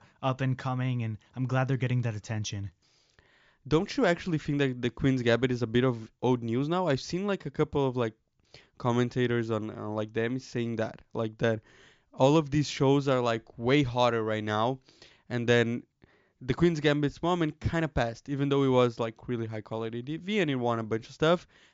up and coming, and I'm glad they're getting that attention. Don't you actually think that the Queen's Gambit is a bit of old news now? I've seen like a couple of like Commentators on, on like them saying that like that, all of these shows are like way hotter right now, and then the Queen's Gambit moment kind of passed, even though it was like really high quality dv and it won a bunch of stuff,